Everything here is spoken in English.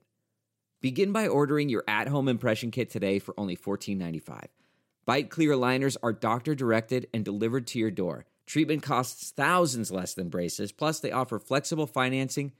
Begin by ordering your at home impression kit today for only $14.95. Bite Clear Liners are doctor directed and delivered to your door. Treatment costs thousands less than braces. Plus, they offer flexible financing,